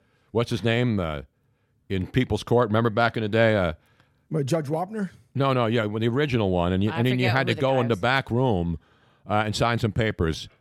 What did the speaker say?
what's his name, uh, in People's Court? Remember back in the day? Uh, My Judge Wapner? No, no, yeah, well, the original one. And, you, and then you had to go guys. in the back room uh, and sign some papers.